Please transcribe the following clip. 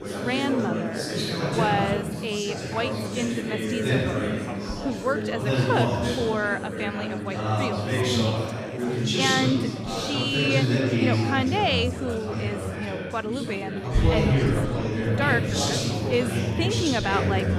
grandmother was a white skinned mestiza woman who worked as a cook for a family of white Creoles in the Antilles. And she, you know, Conde, who is, you know, Guadalupe and, and is, you know, darker, is thinking about, like,